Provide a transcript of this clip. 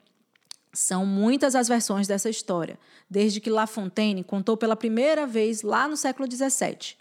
são muitas as versões dessa história, desde que La Fontaine contou pela primeira vez lá no século XVII.